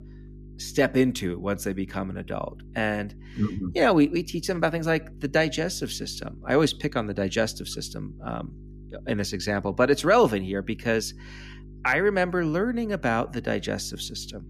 Step into once they become an adult. And, mm-hmm. you know, we, we teach them about things like the digestive system. I always pick on the digestive system um, in this example, but it's relevant here because I remember learning about the digestive system.